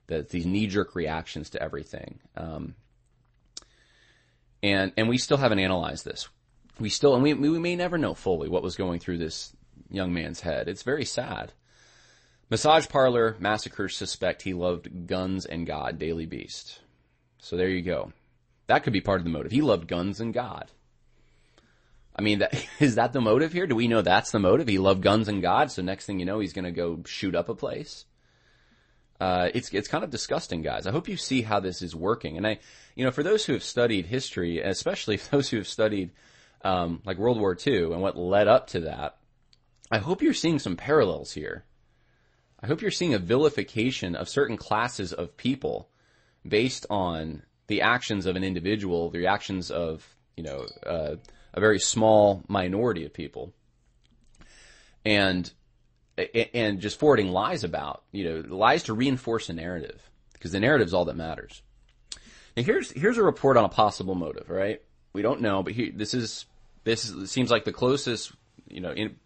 that these knee-jerk reactions to everything um, and, and we still haven't analyzed this we, still, and we, we may never know fully what was going through this young man's head it's very sad massage parlor massacres suspect he loved guns and god daily beast so there you go that could be part of the motive. He loved guns and God. I mean, that, is that the motive here? Do we know that's the motive? He loved guns and God, so next thing you know, he's going to go shoot up a place. Uh, it's it's kind of disgusting, guys. I hope you see how this is working. And I, you know, for those who have studied history, and especially those who have studied um, like World War II and what led up to that, I hope you're seeing some parallels here. I hope you're seeing a vilification of certain classes of people based on. The actions of an individual, the reactions of you know uh, a very small minority of people, and and just forwarding lies about you know lies to reinforce a narrative because the narrative is all that matters. Now here's here's a report on a possible motive. Right, we don't know, but he, this is this is, it seems like the closest you know, in,